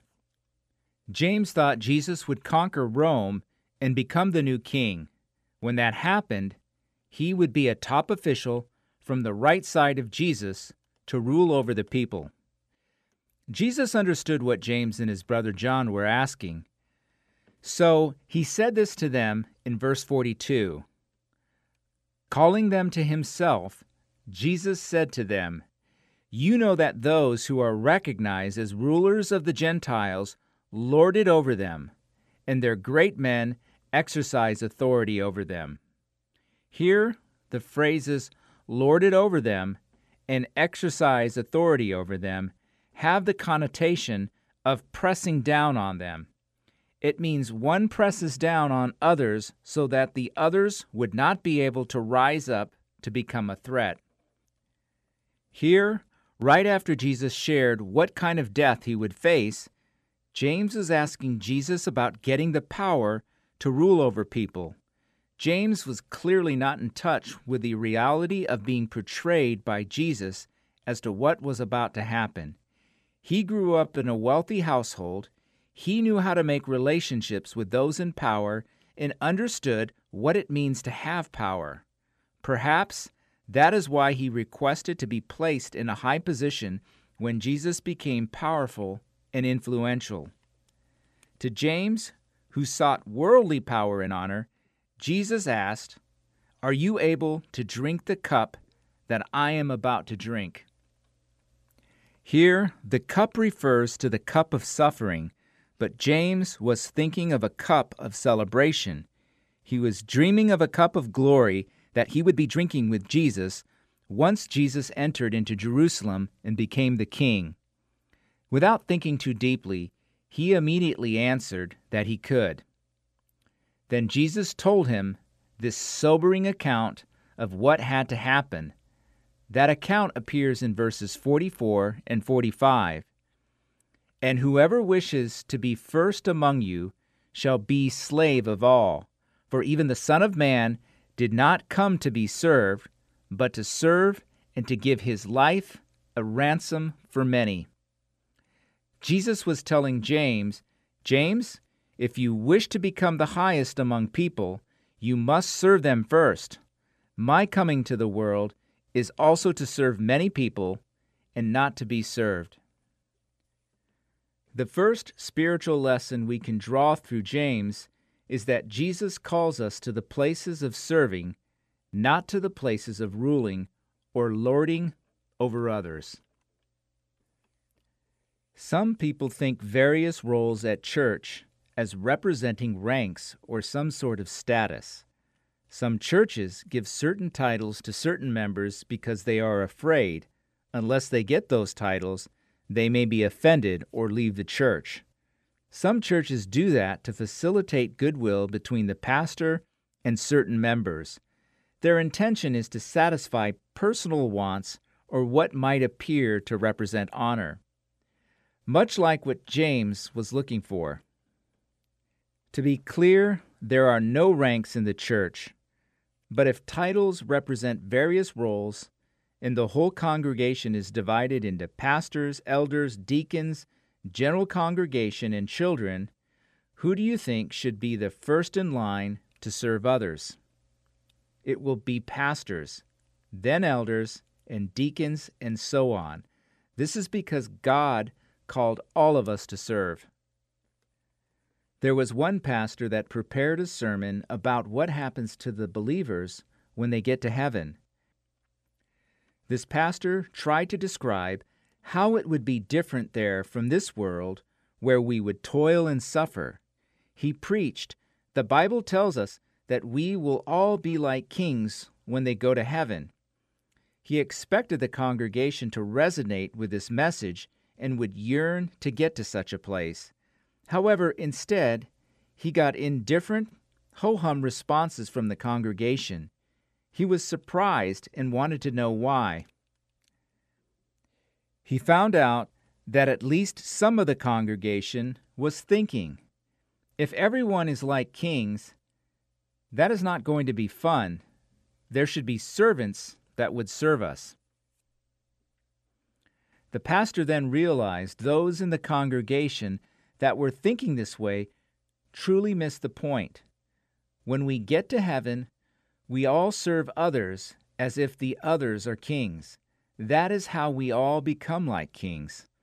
james thought jesus would conquer rome and become the new king. When that happened, he would be a top official from the right side of Jesus to rule over the people. Jesus understood what James and his brother John were asking. So, he said this to them in verse 42. Calling them to himself, Jesus said to them, "You know that those who are recognized as rulers of the Gentiles lorded over them and their great men exercise authority over them here the phrases lorded over them and exercise authority over them have the connotation of pressing down on them it means one presses down on others so that the others would not be able to rise up to become a threat here right after jesus shared what kind of death he would face james is asking jesus about getting the power to rule over people. James was clearly not in touch with the reality of being portrayed by Jesus as to what was about to happen. He grew up in a wealthy household, he knew how to make relationships with those in power and understood what it means to have power. Perhaps that is why he requested to be placed in a high position when Jesus became powerful and influential. To James who sought worldly power and honor, Jesus asked, Are you able to drink the cup that I am about to drink? Here, the cup refers to the cup of suffering, but James was thinking of a cup of celebration. He was dreaming of a cup of glory that he would be drinking with Jesus once Jesus entered into Jerusalem and became the king. Without thinking too deeply, he immediately answered that he could. Then Jesus told him this sobering account of what had to happen. That account appears in verses 44 and 45 And whoever wishes to be first among you shall be slave of all, for even the Son of Man did not come to be served, but to serve and to give his life a ransom for many. Jesus was telling James, James, if you wish to become the highest among people, you must serve them first. My coming to the world is also to serve many people and not to be served. The first spiritual lesson we can draw through James is that Jesus calls us to the places of serving, not to the places of ruling or lording over others. Some people think various roles at church as representing ranks or some sort of status. Some churches give certain titles to certain members because they are afraid, unless they get those titles, they may be offended or leave the church. Some churches do that to facilitate goodwill between the pastor and certain members. Their intention is to satisfy personal wants or what might appear to represent honor. Much like what James was looking for. To be clear, there are no ranks in the church, but if titles represent various roles and the whole congregation is divided into pastors, elders, deacons, general congregation, and children, who do you think should be the first in line to serve others? It will be pastors, then elders, and deacons, and so on. This is because God. Called all of us to serve. There was one pastor that prepared a sermon about what happens to the believers when they get to heaven. This pastor tried to describe how it would be different there from this world where we would toil and suffer. He preached, The Bible tells us that we will all be like kings when they go to heaven. He expected the congregation to resonate with this message and would yearn to get to such a place however instead he got indifferent ho hum responses from the congregation he was surprised and wanted to know why he found out that at least some of the congregation was thinking if everyone is like kings that is not going to be fun there should be servants that would serve us the pastor then realized those in the congregation that were thinking this way truly missed the point. When we get to heaven, we all serve others as if the others are kings. That is how we all become like kings.